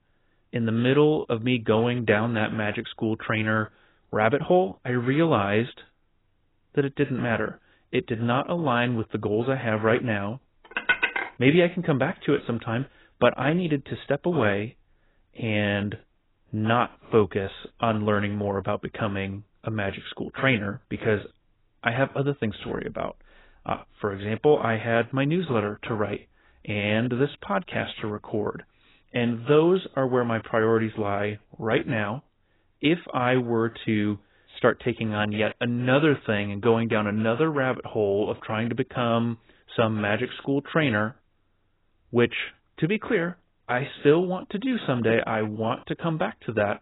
In the middle of me going down that magic school trainer rabbit hole, I realized that it didn't matter. It did not align with the goals I have right now. Maybe I can come back to it sometime, but I needed to step away and not focus on learning more about becoming a magic school trainer because I have other things to worry about. Uh, for example, I had my newsletter to write and this podcast to record. And those are where my priorities lie right now. If I were to start taking on yet another thing and going down another rabbit hole of trying to become some magic school trainer, which to be clear, I still want to do someday. I want to come back to that.